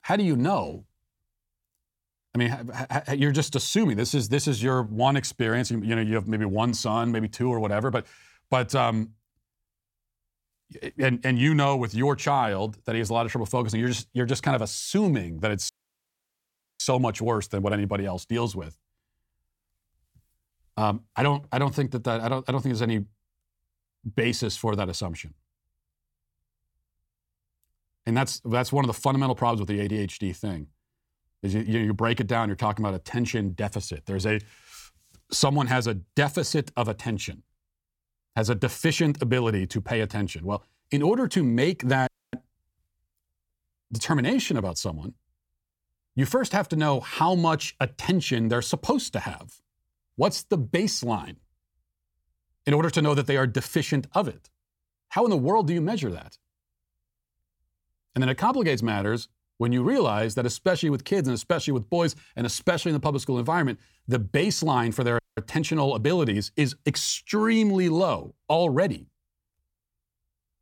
how do you know? I mean, you're just assuming this is this is your one experience. You know, you have maybe one son, maybe two, or whatever. But, but, um, and, and you know, with your child, that he has a lot of trouble focusing. You're just you're just kind of assuming that it's so much worse than what anybody else deals with. Um, I don't I don't think that that I don't I don't think there's any basis for that assumption. And that's that's one of the fundamental problems with the ADHD thing. You, you break it down you're talking about attention deficit there's a someone has a deficit of attention has a deficient ability to pay attention well in order to make that determination about someone you first have to know how much attention they're supposed to have what's the baseline in order to know that they are deficient of it how in the world do you measure that and then it complicates matters when you realize that, especially with kids and especially with boys, and especially in the public school environment, the baseline for their attentional abilities is extremely low already.